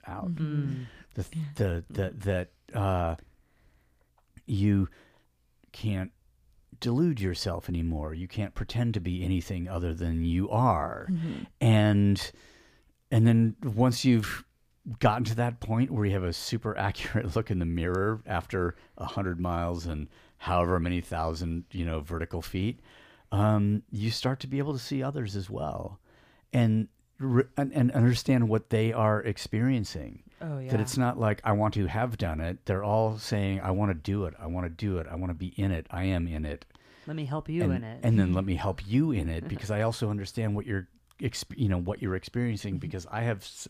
out mm-hmm. the the that uh, you can't delude yourself anymore you can't pretend to be anything other than you are mm-hmm. and and then once you've gotten to that point where you have a super accurate look in the mirror after 100 miles and however many thousand you know vertical feet um you start to be able to see others as well and and understand what they are experiencing. Oh yeah! That it's not like I want to have done it. They're all saying I want to do it. I want to do it. I want to be in it. I am in it. Let me help you and, in it. And then let me help you in it because I also understand what you're, you know, what you're experiencing because I have